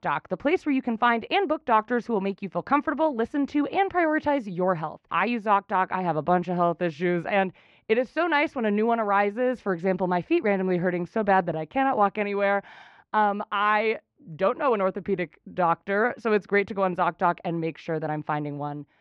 the place where you can find and book doctors who will make you feel comfortable listen to and prioritize your health i use zocdoc i have a bunch of health issues and it is so nice when a new one arises for example my feet randomly hurting so bad that i cannot walk anywhere um, i don't know an orthopedic doctor, so it's great to go on Zocdoc and make sure that I'm finding one